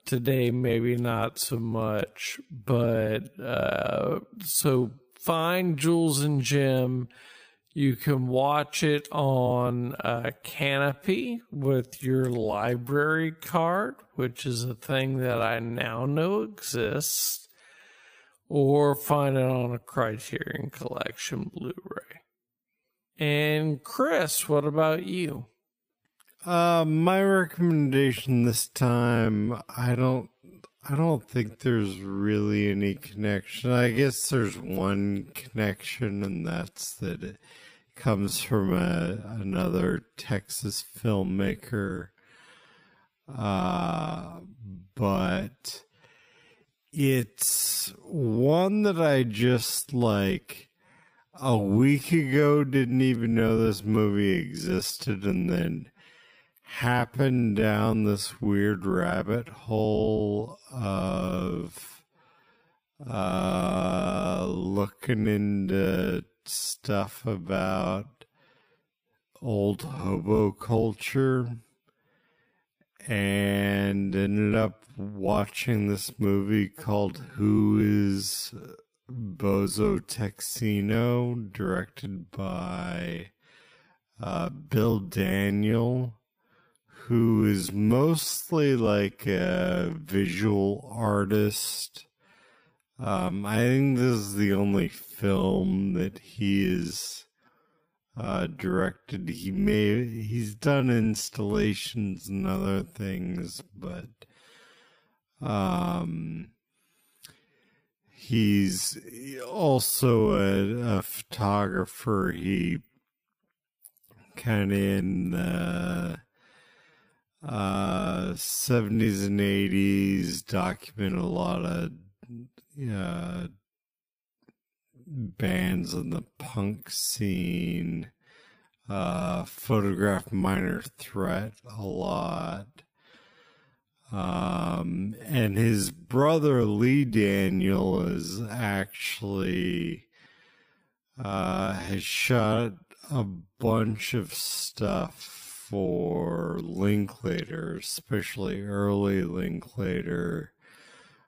today, maybe not so much. But uh, so, find Jules and Jim. You can watch it on uh, Canopy with your library card, which is a thing that I now know exists, or find it on a Criterion Collection Blu-ray. And Chris, what about you? Uh, my recommendation this time i don't i don't think there's really any connection i guess there's one connection and that's that it comes from a, another texas filmmaker uh, but it's one that i just like a week ago didn't even know this movie existed and then happened down this weird rabbit hole of uh, looking into stuff about old hobo culture and ended up watching this movie called who is bozo texino directed by uh, bill daniel who is mostly like a visual artist um, i think this is the only film that he has uh, directed he may he's done installations and other things but um, he's also a, a photographer he kind of in the uh, 70s and 80s documented a lot of uh, bands on the punk scene uh, photographed minor threat a lot um, and his brother lee daniel is actually uh, has shot a bunch of stuff for Linklater, especially early Linklater.